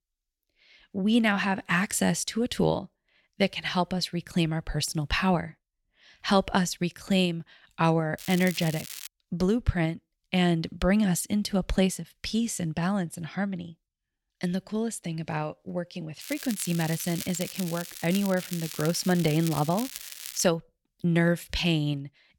We now have access to a tool that can help us reclaim our personal power, help us reclaim our energetic blueprint. And bring us into a place of peace and balance and harmony. And the coolest thing about working with frequency medicine is it can work anywhere from the gross, mundane level. So, nerve pain,